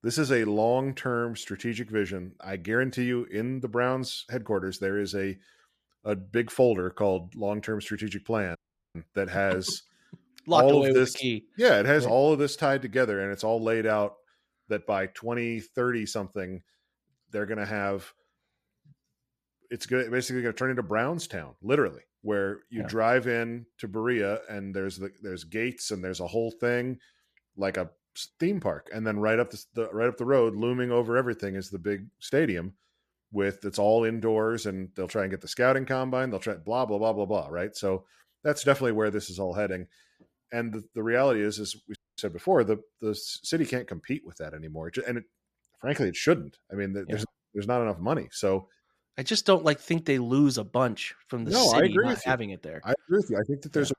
this is a long-term strategic vision i guarantee you in the brown's headquarters there is a a big folder called long-term strategic plan that has all of this key. yeah it has right. all of this tied together and it's all laid out that by 2030 something they're going to have. It's good, basically going to turn into Brownstown, literally, where you yeah. drive in to Berea and there's the, there's gates and there's a whole thing, like a theme park, and then right up the, the right up the road, looming over everything is the big stadium, with it's all indoors, and they'll try and get the scouting combine, they'll try blah blah blah blah blah, right? So that's definitely where this is all heading, and the, the reality is, as we said before, the the city can't compete with that anymore, and it, frankly, it shouldn't. I mean, the, yeah. there's there's not enough money, so I just don't like think they lose a bunch from the no, city I agree not with having it there. I agree with you. I think that there's